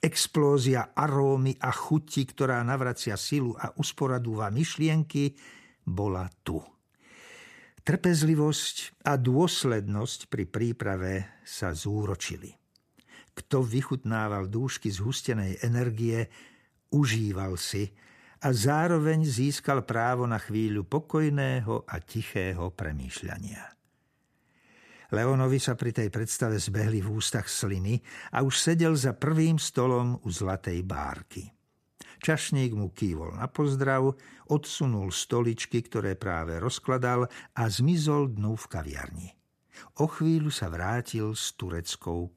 explózia arómy a chuti, ktorá navracia silu a usporadúva myšlienky, bola tu. Trpezlivosť a dôslednosť pri príprave sa zúročili. Kto vychutnával dúšky z hustenej energie, užíval si a zároveň získal právo na chvíľu pokojného a tichého premýšľania. Leonovi sa pri tej predstave zbehli v ústach sliny a už sedel za prvým stolom u zlatej bárky. Čašník mu kývol na pozdrav, odsunul stoličky, ktoré práve rozkladal, a zmizol dnu v kaviarni. O chvíľu sa vrátil s tureckou